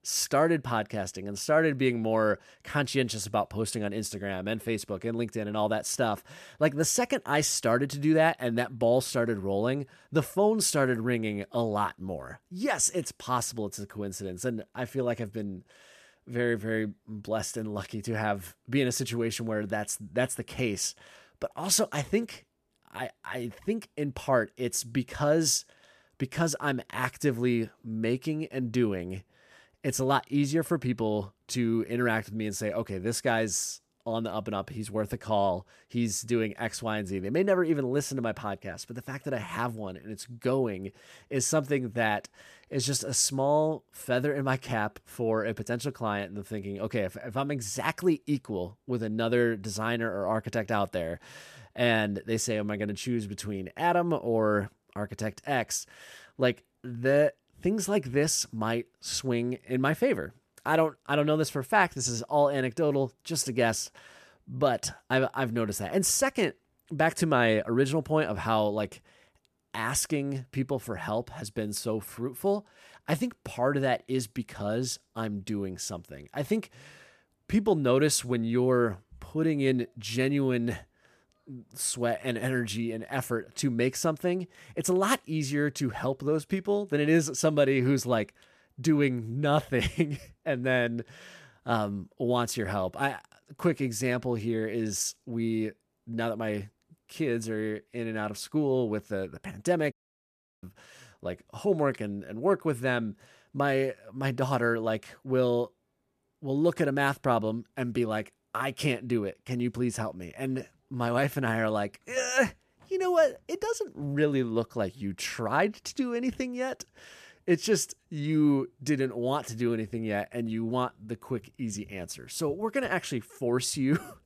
started podcasting and started being more conscientious about posting on instagram and facebook and linkedin and all that stuff like the second i started to do that and that ball started rolling the phone started ringing a lot more yes it's possible it's a coincidence and i feel like i've been very very blessed and lucky to have be in a situation where that's that's the case but also i think i i think in part it's because because i'm actively making and doing it's a lot easier for people to interact with me and say, okay, this guy's on the up and up. He's worth a call. He's doing X, Y, and Z. They may never even listen to my podcast, but the fact that I have one and it's going is something that is just a small feather in my cap for a potential client. And the thinking, okay, if, if I'm exactly equal with another designer or architect out there, and they say, am I going to choose between Adam or architect X? Like, the. Things like this might swing in my favor. I don't I don't know this for a fact. This is all anecdotal, just a guess, but I've I've noticed that. And second, back to my original point of how like asking people for help has been so fruitful. I think part of that is because I'm doing something. I think people notice when you're putting in genuine sweat and energy and effort to make something, it's a lot easier to help those people than it is somebody who's like doing nothing and then um wants your help. I quick example here is we now that my kids are in and out of school with the, the pandemic of like homework and and work with them, my my daughter like will will look at a math problem and be like, I can't do it. Can you please help me? And my wife and I are like, you know what? It doesn't really look like you tried to do anything yet. It's just you didn't want to do anything yet and you want the quick, easy answer. So, we're going to actually force you